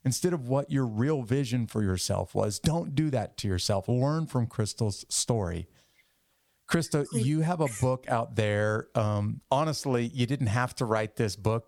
instead of what your real vision for yourself was. Don't do that to yourself. Learn from Crystal's story. Crystal, you have a book out there. Um, honestly, you didn't have to write this book,